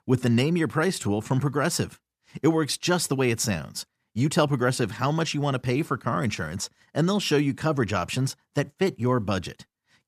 with the Name Your Price tool from Progressive. It works just the way it sounds. You tell Progressive how much you want to pay for car insurance, and they'll show you coverage options that fit your budget.